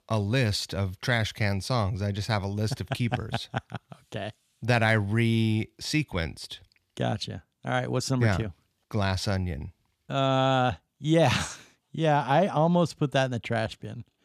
a list of trash can songs. I just have a list of keepers. okay. That I re-sequenced. Gotcha. All right. What's number yeah. two? Glass Onion. Uh, yeah. Yeah, I almost put that in the trash bin.